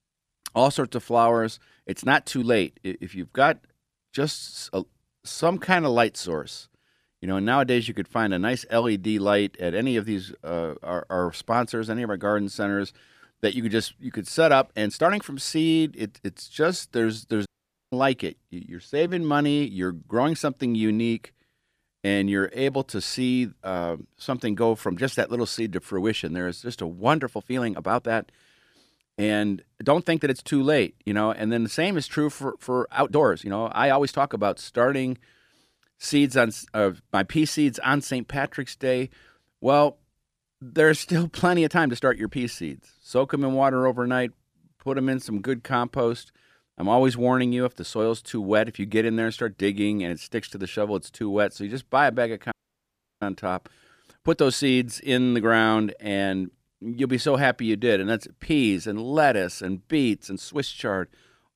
all sorts of flowers. It's not too late. If you've got just a, some kind of light source, you know, nowadays you could find a nice LED light at any of these, uh, our, our sponsors, any of our garden centers. That you could just you could set up and starting from seed, it, it's just there's there's like it. You're saving money, you're growing something unique, and you're able to see uh, something go from just that little seed to fruition. There's just a wonderful feeling about that. And don't think that it's too late, you know. And then the same is true for for outdoors, you know. I always talk about starting seeds on uh, my pea seeds on St. Patrick's Day. Well. There's still plenty of time to start your pea seeds. Soak them in water overnight, put them in some good compost. I'm always warning you if the soil's too wet, if you get in there and start digging and it sticks to the shovel, it's too wet. So you just buy a bag of compost, it on top, put those seeds in the ground, and you'll be so happy you did. And that's peas and lettuce and beets and Swiss chard,